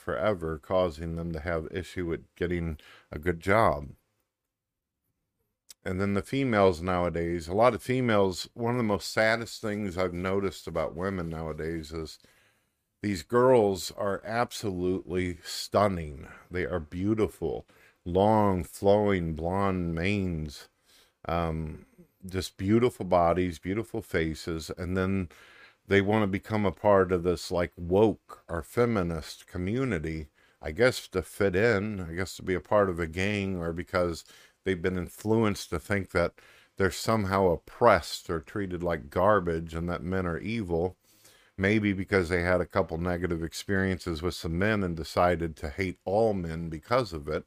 causing them to have issue with getting a good job. And then the females nowadays, a lot of females, one of the most saddest things I've noticed about women nowadays is these girls are absolutely stunning. They are beautiful. Long flowing blonde manes, um, just beautiful bodies, beautiful faces, and then they want to become a part of this like woke or feminist community, I guess to fit in, I guess to be a part of a gang, or because they've been influenced to think that they're somehow oppressed or treated like garbage and that men are evil. Maybe because they had a couple negative experiences with some men and decided to hate all men because of it.